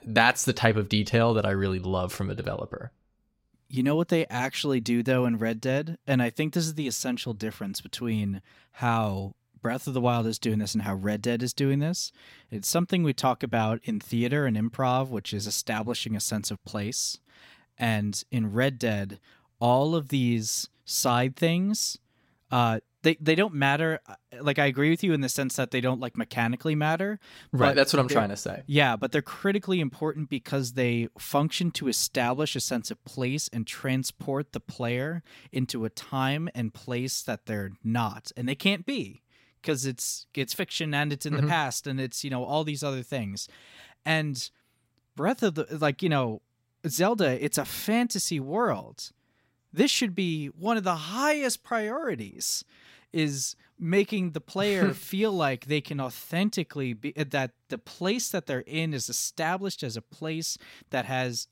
that's the type of detail that I really love from a developer. You know what they actually do though in Red Dead, and I think this is the essential difference between how. Breath of the Wild is doing this and how Red Dead is doing this, it's something we talk about in theater and improv, which is establishing a sense of place. And in Red Dead, all of these side things, uh, they, they don't matter. Like, I agree with you in the sense that they don't like mechanically matter. Right. But that's what I'm trying to say. Yeah. But they're critically important because they function to establish a sense of place and transport the player into a time and place that they're not. And they can't be. Because it's it's fiction and it's in mm-hmm. the past and it's you know all these other things. And Breath of the like, you know, Zelda, it's a fantasy world. This should be one of the highest priorities is making the player feel like they can authentically be that the place that they're in is established as a place that has